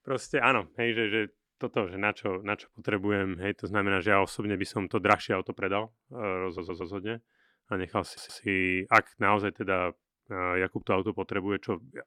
proste áno, hej, že, že toto, že na čo, na čo potrebujem, hej, to znamená, že ja osobne by som to drahšie auto predal e, rozhodne. A nechal si, ak, naozaj teda, e, Jakub to auto potrebuje, čo ja